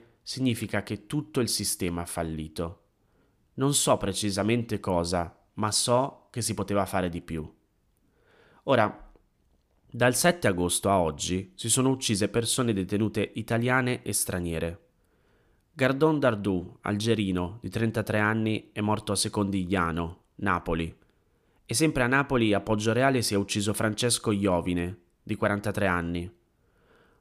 significa che tutto il sistema ha fallito. Non so precisamente cosa, ma so che si poteva fare di più. Ora, dal 7 agosto a oggi si sono uccise persone detenute italiane e straniere. Gardon Dardou, algerino, di 33 anni, è morto a Secondigliano, Napoli. E sempre a Napoli, a Poggio Reale, si è ucciso Francesco Iovine, di 43 anni.